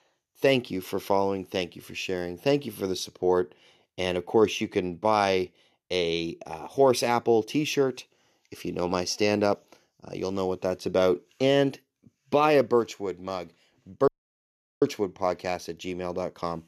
Thank you for following, thank you for sharing, thank you for the support. And of course, you can buy a, a Horse Apple t shirt. If you know my stand up, uh, you'll know what that's about. And buy a Birchwood mug, birchwoodpodcast at gmail.com.